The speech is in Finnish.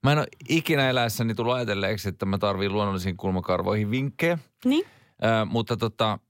Mä en ole ikinä eläessäni tullut ajatelleeksi, että mä tarviin luonnollisiin kulmakarvoihin vinkkejä. Niin. Äh, mutta tota,